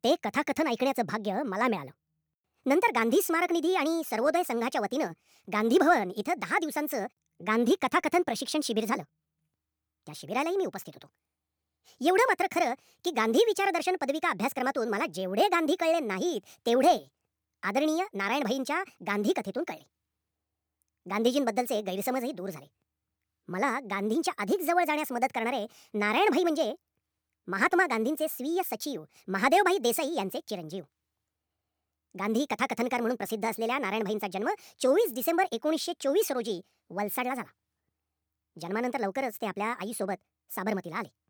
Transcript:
ते कथाकथन ऐकण्याचं भाग्य मला मिळालं नंतर गांधी स्मारक निधी आणि सर्वोदय संघाच्या वतीनं गांधीभवन इथं दहा दिवसांचं गांधी कथाकथन प्रशिक्षण शिबिर झालं त्या शिबिरालाही मी उपस्थित होतो एवढं मात्र खरं की गांधी विचारदर्शन पदविका अभ्यासक्रमातून मला जेवढे गांधी कळले नाहीत तेवढे आदरणीय नारायणभाईंच्या गांधी कथेतून कळले गांधीजींबद्दलचे गैरसमजही दूर झाले मला गांधींच्या अधिक जवळ जाण्यास मदत करणारे नारायणभाई म्हणजे महात्मा गांधींचे स्वीय सचिव महादेवभाई देसाई यांचे चिरंजीव गांधी कथाकथनकार म्हणून प्रसिद्ध असलेल्या नारायणभाईंचा जन्म चोवीस डिसेंबर एकोणीसशे चोवीस रोजी वलसाडला झाला जन्मानंतर लवकरच ते आपल्या आईसोबत साबरमतीला आले